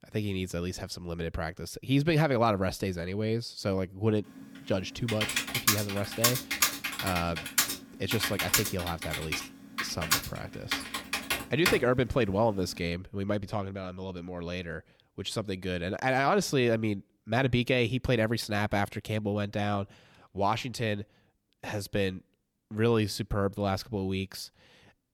I think he needs to at least have some limited practice. He's been having a lot of rest days, anyways. So like, wouldn't judge too much if he has a rest day. Uh, it's just like I think he'll have to have at least some practice. I do think Urban played well in this game. We might be talking about him a little bit more later, which is something good. And, and I honestly, I mean, Matabike, he played every snap after Campbell went down. Washington has been really superb the last couple of weeks